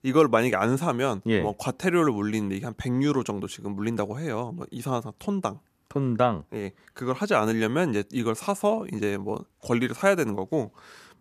이걸 만약에 안 사면 예. 뭐~ 과태료를 물리는데 이게 한백 유로 정도 지금 물린다고 해요 뭐~ 이산화산 톤당. 톤당 예 그걸 하지 않으려면 이제 이걸 사서 이제 뭐~ 권리를 사야 되는 거고